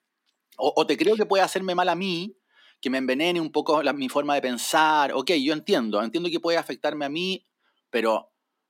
O, o te creo que puede hacerme mal a mí, que me envenene un poco la, mi forma de pensar, ok, yo entiendo, entiendo que puede afectarme a mí, pero...